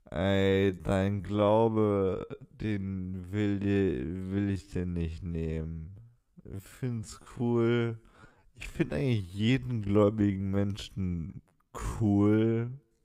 Ey, dein Glaube, den will, die, will ich dir nicht nehmen. Ich finde es cool. Ich finde eigentlich jeden gläubigen Menschen cool